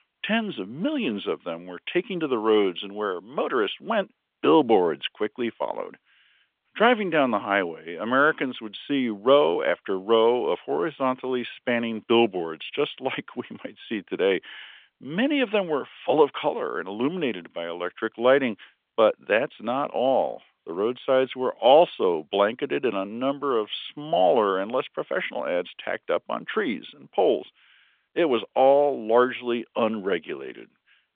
Tens of millions of them were taking to the roads, and where motorists went, billboards quickly followed. Driving down the highway, Americans would see row after row of horizontally spanning billboards, just like we might see today. Many of them were full of color and illuminated by electric lighting. But that's not all. The roadsides were also blanketed in a number of smaller and less professional ads tacked up on trees and poles. It was all largely unregulated.